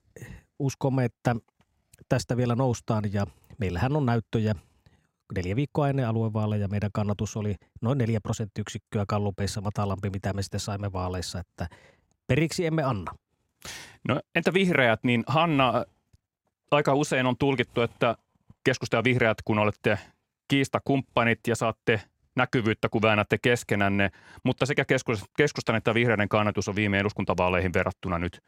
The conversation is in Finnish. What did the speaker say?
uskomme, että tästä vielä noustaan ja meillähän on näyttöjä neljä viikkoa ennen aluevaaleja. Ja meidän kannatus oli noin neljä prosenttiyksikköä kallupeissa matalampi, mitä me sitten saimme vaaleissa. Että Periksi emme anna. No, entä vihreät, niin Hanna, aika usein on tulkittu, että keskusta ja vihreät, kun olette kiista kumppanit ja saatte näkyvyyttä, kun te keskenänne, mutta sekä keskustan että vihreiden kannatus on viime eduskuntavaaleihin verrattuna nyt